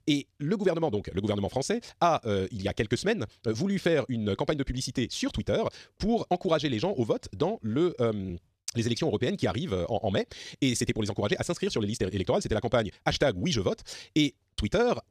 Et le gouvernement donc, le gouvernement français, a euh, il y a quelques semaines euh, voulu faire une campagne de publicité sur twitter pour encourager les gens au vote dans le, euh, les élections européennes qui arrivent en, en mai et c'était pour les encourager à s'inscrire sur les listes électorales. c'était la campagne hashtag oui je vote et twitter